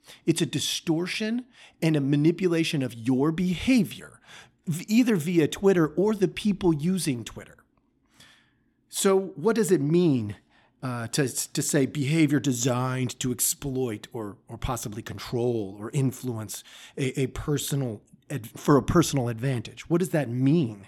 it's a distortion and a manipulation of your behavior either via twitter or the people using twitter so what does it mean uh, to, to say behavior designed to exploit or, or possibly control or influence a, a personal ad, for a personal advantage what does that mean